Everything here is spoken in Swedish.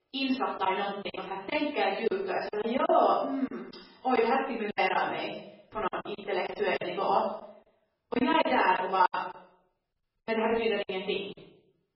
insatta i någonting och så här, tänker djupt och jag ja, mm, oj det här stimulerar mig på nån intellektuell nivå. Och jag är där och bara men det här betyder ingenting.